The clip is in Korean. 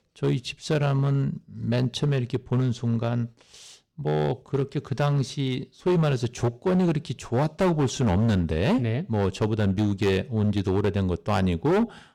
저희 집 사람은 맨 처음에 이렇게 보는 순간. 뭐, 그렇게 그 당시 소위 말해서 조건이 그렇게 좋았다고 볼 수는 없는데, 네. 뭐, 저보다 는 미국에 온 지도 오래된 것도 아니고,